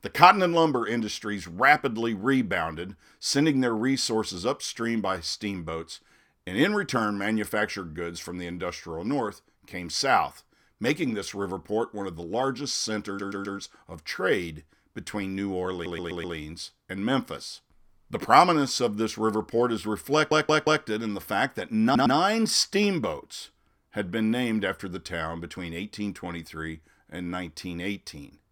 the cotton and lumber industries rapidly rebounded, sending their resources upstream by steamboats, and in return, manufactured goods from the industrial north came south, making this river port one of the largest centers of trade between New Orleans and Memphis. The prominence of this river port is reflected in the fact that nine steamboats had been named after the town between 1823 and 1918.